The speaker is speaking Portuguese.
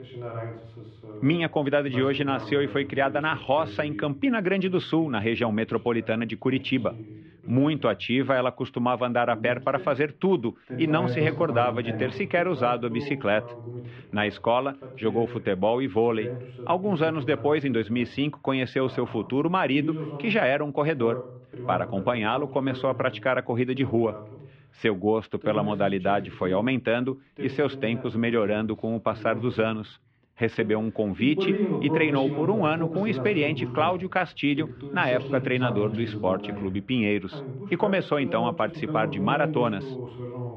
Minha convidada de hoje nasceu e foi criada na roça em Campina Grande do Sul na região metropolitana de Curitiba muito ativa, ela costumava andar a pé para fazer tudo e não se recordava de ter sequer usado a bicicleta, na escola jogou futebol e vôlei Alguns anos depois, em 2005, conheceu seu futuro marido, que já era um corredor. Para acompanhá-lo, começou a praticar a corrida de rua. Seu gosto pela modalidade foi aumentando e seus tempos melhorando com o passar dos anos. Recebeu um convite e treinou por um ano com o experiente Cláudio Castilho, na época treinador do Esporte Clube Pinheiros. E começou então a participar de maratonas.